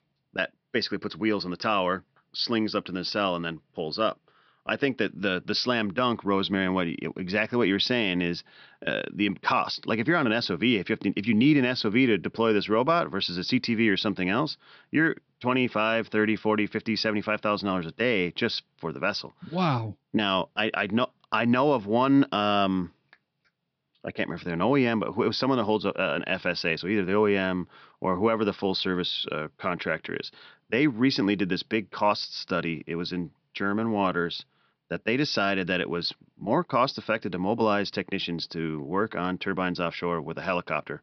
that basically puts wheels on the tower, slings up to the cell and then pulls up. I think that the, the slam dunk rosemary and what you, exactly what you're saying is uh, the cost like if you're on an SOV if you, have to, if you need an SOV to deploy this robot versus a CTV or something else, you're 25, 30 40 50 75 thousand dollars a day just for the vessel. Wow now I, I know I know of one um, I can't remember if they're an OEM but it was someone that holds a, uh, an FSA so either the OEM or whoever the full service uh, contractor is. They recently did this big cost study. it was in German waters. That they decided that it was more cost effective to mobilize technicians to work on turbines offshore with a helicopter